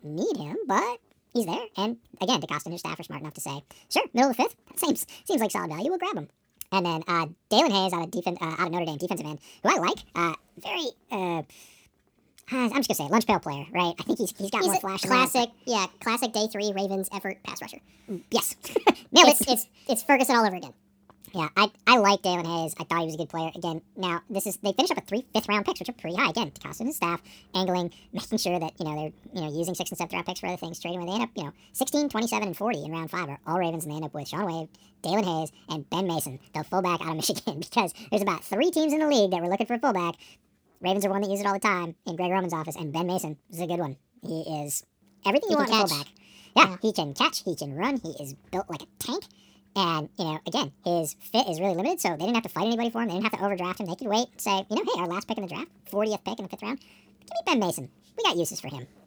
need him, but he's there. And again, DeCosta and his staff are smart enough to say, sure, middle of the fifth. That seems seems like solid value. We'll grab him. And then, uh, Dalen Hayes out of defense, uh, out of Notre Dame defensive end, who I like. Uh, very, uh, I'm just going to say it, lunch pail player. Right. I think he's, he's got he's more flash. Classic. Hands, but- yeah, classic day 3 Ravens effort pass rusher. Yes. Nailed it's, it. it's it's Ferguson all over again. Yeah, I I like Dalen Hayes. I thought he was a good player. Again, now this is they finish up with three fifth round picks, which are pretty high again. to and his staff angling, making sure that, you know, they're, you know, using sixth and seventh round picks for other things, trading when they end up, you know, 16, 27, and 40 in round five are all Ravens, and they end up with Sean Wave, Dalen Hayes, and Ben Mason, the fullback out of Michigan, because there's about three teams in the league that were looking for a fullback. Ravens are one that uses it all the time in Greg Roman's office, and Ben Mason is a good one. He is everything you can want a fullback. Yeah, yeah, he can catch, he can run, he is built like a tank. And, you know, again, his fit is really limited. So they didn't have to fight anybody for him. They didn't have to overdraft him. They could wait and say, you know, hey, our last pick in the draft, 40th pick in the fifth round, give me Ben Mason. We got uses for him.